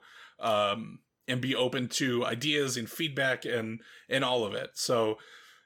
um and be open to ideas and feedback and and all of it so